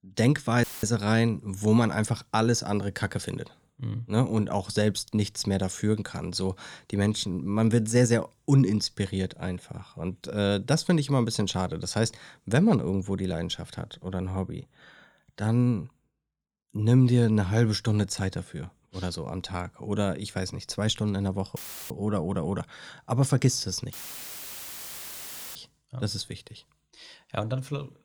Denkweise rein, wo man einfach alles andere Kacke findet. Und auch selbst nichts mehr dafür kann. So die Menschen, man wird sehr, sehr uninspiriert einfach. Und äh, das finde ich immer ein bisschen schade. Das heißt, wenn man irgendwo die Leidenschaft hat oder ein Hobby, dann nimm dir eine halbe Stunde Zeit dafür oder so am Tag. Oder ich weiß nicht, zwei Stunden in der Woche oder oder oder. Aber vergiss das nicht. Das ist wichtig. Ja, und dann